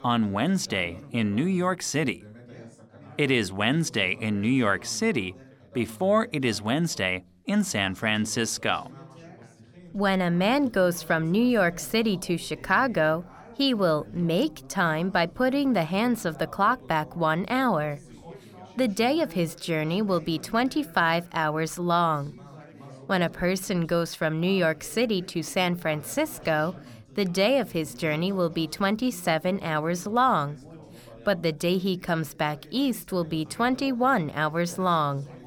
on Wednesday in New York City. It is Wednesday in New York City. Before it is Wednesday in San Francisco. When a man goes from New York City to Chicago, he will make time by putting the hands of the clock back one hour. The day of his journey will be 25 hours long. When a person goes from New York City to San Francisco, the day of his journey will be 27 hours long. But the day he comes back east will be 21 hours long.